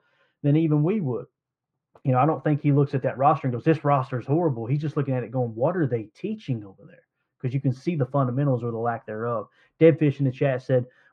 than even we would. You know, I don't think he looks at that roster and goes, this roster is horrible. He's just looking at it going, what are they teaching over there? Because you can see the fundamentals or the lack thereof. Deadfish in the chat said,